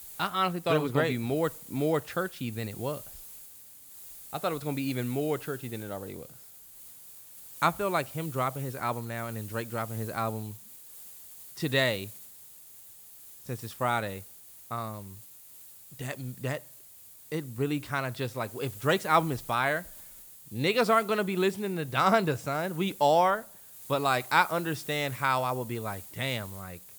I honestly thought it, it was, was gonna be more more churchy than it was. I thought it was gonna be even more churchy than it already was. I feel like him dropping his album now, and then Drake dropping his album today, since it's Friday. Um, that that it really kind of just like if Drake's album is fire, niggas aren't gonna be listening to Donda, son. We are, but like I understand how I would be like, damn, like